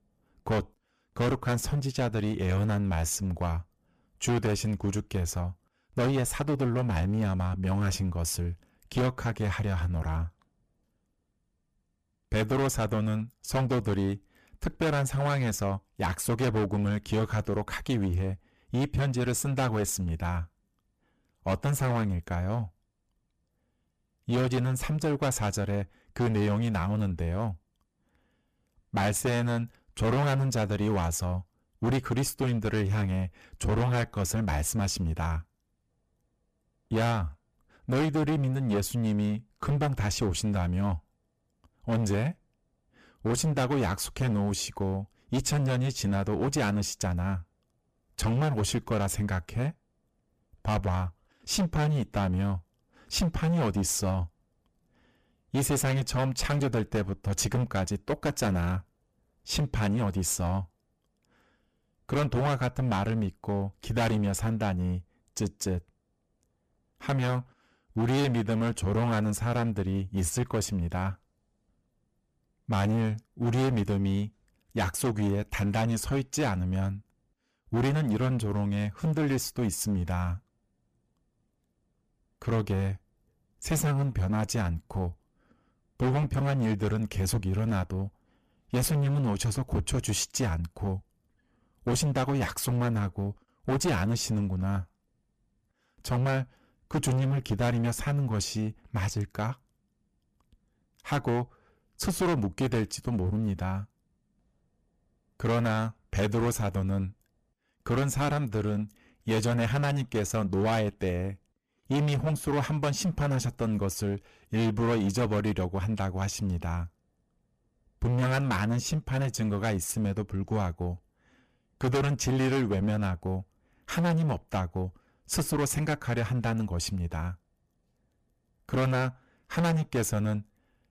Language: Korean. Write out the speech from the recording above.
곧 거룩한 선지자들이 예언한 말씀과 주 대신 구주께서 너희의 사도들로 말미암아 명하신 것을 기억하게 하려 하노라. 베드로 사도는 성도들이 특별한 상황에서 약속의 복음을 기억하도록 하기 위해 이 편지를 쓴다고 했습니다. 어떤 상황일까요? 이어지는 3절과 4절에 그 내용이 나오는데요. 말세에는 조롱하는 자들이 와서 우리 그리스도인들을 향해 조롱할 것을 말씀하십니다. 야, 너희들이 믿는 예수님이 금방 다시 오신다며? 언제? 오신다고 약속해 놓으시고 2000년이 지나도 오지 않으시잖아. 정말 오실 거라 생각해? 봐봐. 심판이 있다며 심판이 어디 있어? 이 세상이 처음 창조될 때부터 지금까지 똑같잖아. 심판이 어디 있어? 그런 동화 같은 말을 믿고 기다리며 산다니 쯧쯧 하며 우리의 믿음을 조롱하는 사람들이 있을 것입니다. 만일 우리의 믿음이 약속 위에 단단히 서 있지 않으면 우리는 이런 조롱에 흔들릴 수도 있습니다. 그러게 세상은 변하지 않고 불공평한 일들은 계속 일어나도 예수님은 오셔서 고쳐 주시지 않고 오신다고 약속만 하고 오지 않으시는구나 정말 그 주님을 기다리며 사는 것이 맞을까 하고 스스로 묻게 될지도 모릅니다. 그러나 베드로 사도는 그런 사람들은 예전에 하나님께서 노아의 때에 이미 홍수로 한번 심판하셨던 것을 일부러 잊어버리려고 한다고 하십니다. 분명한 많은 심판의 증거가 있음에도 불구하고 그들은 진리를 외면하고 하나님 없다고 스스로 생각하려 한다는 것입니다. 그러나 하나님께서는